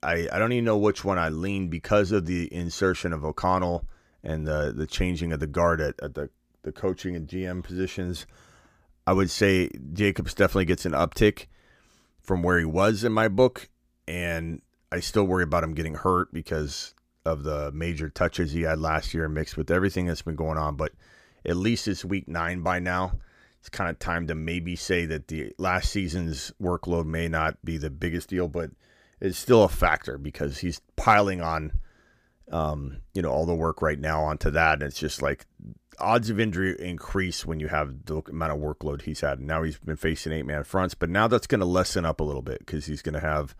I, I, I don't even know which one I lean because of the insertion of O'Connell and the, the changing of the guard at, at the, the coaching and GM positions. I would say Jacobs definitely gets an uptick. From where he was in my book, and I still worry about him getting hurt because of the major touches he had last year mixed with everything that's been going on. But at least it's week nine by now. It's kind of time to maybe say that the last season's workload may not be the biggest deal, but it's still a factor because he's piling on um you know all the work right now onto that And it's just like odds of injury increase when you have the amount of workload he's had and now he's been facing eight man fronts but now that's going to lessen up a little bit because he's going to have